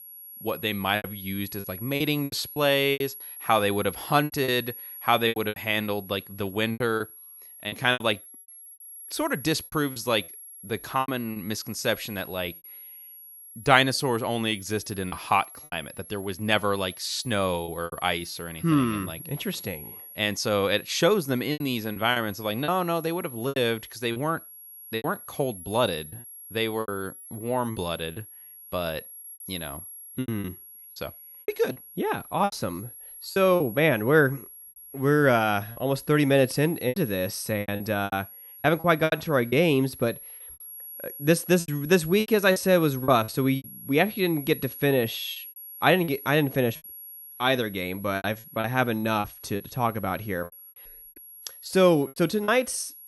what they might have used as like mating displays how they would have hunted how they would have handled like the winter and kind of like sort of disproves like the common misconception that like dinosaurs only existed in a hot climate that there was never like snow or ice or anything hmm, and, like interesting. And so it shows them in these environments of like, no, no, they would have lived because they weren't, they weren't cold blooded. They were warm blooded, but you know, mm-hmm. so pretty good. Yeah. Awesome. So man, we're, we're uh, almost 30 minutes in, into this and uh haven't quite gotten to our games, but, uh, this this this week, as I said, was rough. So we we actually didn't get to finish. I didn't get I didn't finish either game, but I've but I have enough to, to talk about here. So so tonight's